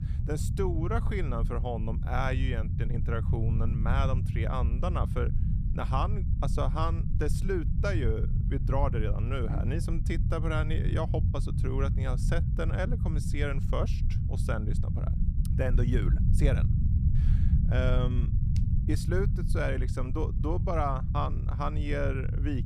Den stora skillnaden för honom är ju egentligen interaktionen med de tre andarna. För när han, alltså han, det slutar ju, vi drar det redan nu här. Mm. Ni som tittar på det här, ni, jag hoppas och tror att ni har sett den eller kommer se den först och sen lyssna på det här. Det är ändå jul, Ser den. Um, I slutet så är det liksom då, då bara han, han ger